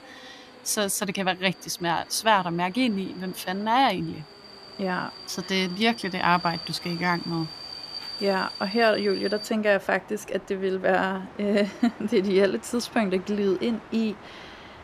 så, så det kan være rigtig svært at mærke ind i, hvem fanden er jeg egentlig ja. så det er virkelig det arbejde du skal i gang med Ja, og her Julie, der tænker jeg faktisk at det vil være øh, det ideelle tidspunkt at glide ind i